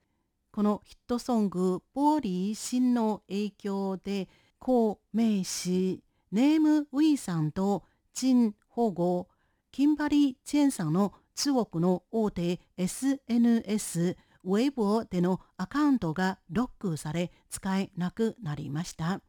。このヒットソング、ボーリー・シンの影響で、コ・メイシネーム・ウィンさんと、チン・ホ・ゴ、キンバリー・チェンさんの、中国の大手、SNS、ウェブでのアカウントがロックされ使えなくなりました